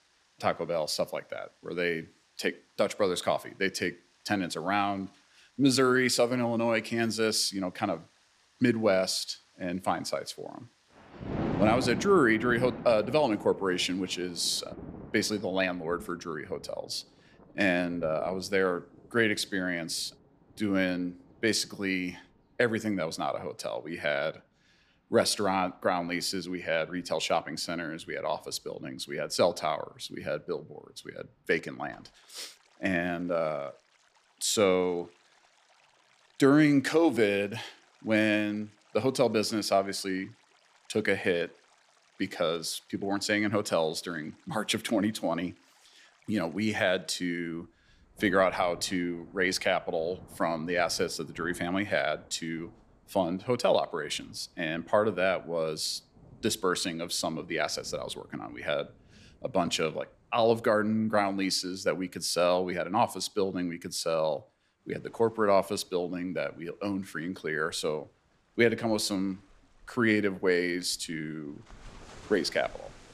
Taco Bell, stuff like that. Where they take Dutch Brothers Coffee, they take tenants around Missouri, Southern Illinois, Kansas, you know, kind of Midwest, and find sites for them. When I was at Drury Drury Ho- uh, Development Corporation, which is uh, basically the landlord for Drury Hotels, and uh, I was there, great experience doing basically everything that was not a hotel we had restaurant ground leases we had retail shopping centers we had office buildings we had cell towers we had billboards we had vacant land and uh, so during covid when the hotel business obviously took a hit because people weren't staying in hotels during march of 2020 you know we had to Figure out how to raise capital from the assets that the Drury family had to fund hotel operations. And part of that was dispersing of some of the assets that I was working on. We had a bunch of like Olive Garden ground leases that we could sell. We had an office building we could sell. We had the corporate office building that we owned free and clear. So we had to come up with some creative ways to raise capital.